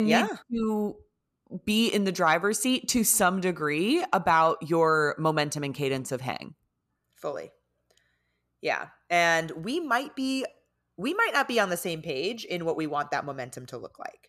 yet yeah. to be in the driver's seat to some degree about your momentum and cadence of hang fully yeah and we might be we might not be on the same page in what we want that momentum to look like